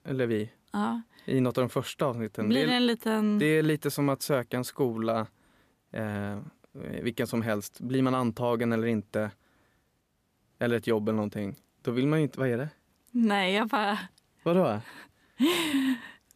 vi. Ja. I något av de första avsnitten. Blir det, en liten... det, är, det är lite som att söka en skola. Eh, vilken som helst. Blir man antagen eller inte. Eller ett jobb eller någonting Då vill man ju inte... Vad är det? Nej, jag bara... Vadå?